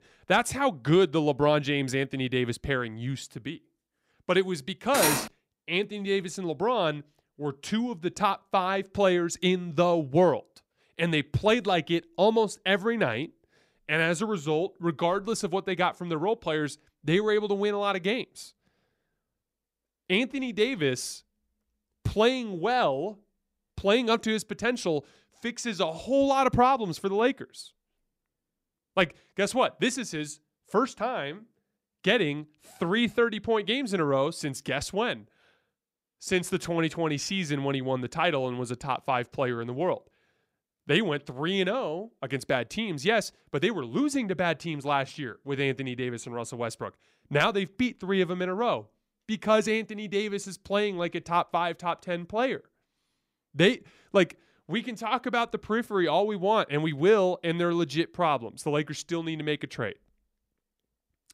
That's how good the LeBron James, Anthony Davis pairing used to be. But it was because Anthony Davis and LeBron were two of the top five players in the world. And they played like it almost every night. And as a result, regardless of what they got from their role players, they were able to win a lot of games. Anthony Davis playing well, playing up to his potential, fixes a whole lot of problems for the Lakers. Like guess what? This is his first time getting 3-30 point games in a row since guess when? Since the 2020 season when he won the title and was a top 5 player in the world. They went 3 and 0 against bad teams. Yes, but they were losing to bad teams last year with Anthony Davis and Russell Westbrook. Now they've beat 3 of them in a row because Anthony Davis is playing like a top 5 top 10 player. They like we can talk about the periphery all we want, and we will, and they're legit problems. The Lakers still need to make a trade,